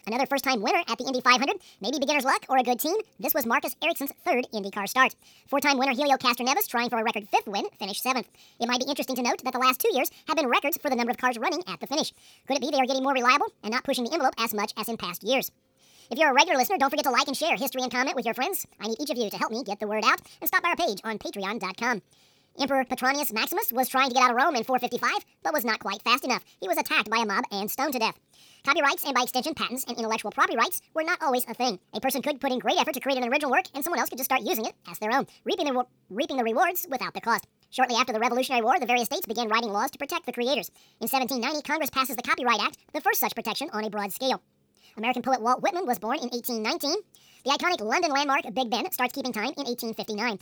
Another first-time winner at the Indy 500. Maybe beginner's luck or a good team, this was Marcus Erickson's third IndyCar start. Four-time winner Helio Castroneves, trying for a record fifth win, finished 7th. It might be interesting to note that the last 2 years have been records for the number of cars running at the finish. Could it be they are getting more reliable and not pushing the envelope as much as in past years? If you're a regular listener, don't forget to like and share History and Comment with your friends. I need each of you to help me get the word out and stop by our page on patreon.com. Emperor Petronius Maximus was trying to get out of Rome in 455, but was not quite fast enough. He was attacked by a mob and stoned to death. Copyrights, and by extension, patents and intellectual property rights, were not always a thing. A person could put in great effort to create an original work, and someone else could just start using it as their own, reaping the, reaping the rewards without the cost. Shortly after the Revolutionary War, the various states began writing laws to protect the creators. In 1790, Congress passes the Copyright Act, the first such protection on a broad scale. American poet Walt Whitman was born in 1819. The iconic London landmark Big Ben starts keeping time in 1859.